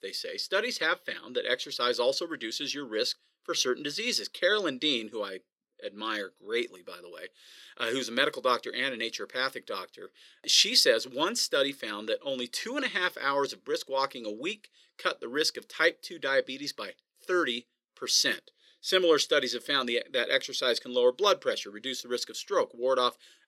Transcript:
they say studies have found that exercise also reduces your risk for certain diseases. Carolyn Dean, who I Admire greatly, by the way, uh, who's a medical doctor and a naturopathic doctor. She says one study found that only two and a half hours of brisk walking a week cut the risk of type 2 diabetes by 30%. Similar studies have found the, that exercise can lower blood pressure, reduce the risk of stroke, ward off